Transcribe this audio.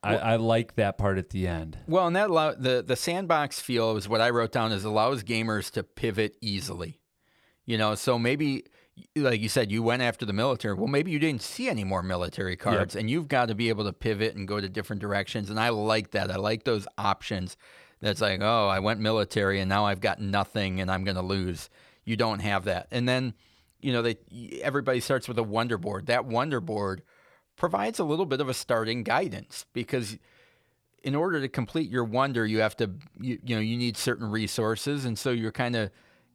i, well, I like that part at the end well and that lo- the, the sandbox feel is what i wrote down is allows gamers to pivot easily you know so maybe like you said, you went after the military. Well, maybe you didn't see any more military cards, yep. and you've got to be able to pivot and go to different directions. And I like that. I like those options. That's like, oh, I went military, and now I've got nothing, and I'm going to lose. You don't have that. And then, you know, they everybody starts with a wonder board. That wonder board provides a little bit of a starting guidance because, in order to complete your wonder, you have to, you, you know, you need certain resources, and so you're kind of